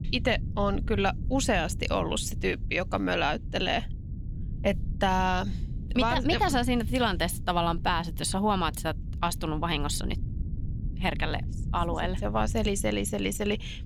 itse on kyllä useasti ollut se tyyppi, joka möläyttelee. Että mitä, vaan, mitä te... sä siinä tilanteessa tavallaan pääset, jos sä huomaat, että sä et astunut vahingossa nyt? Herkälle alueelle. Sitten se on vaan seli, seli, seli, seli.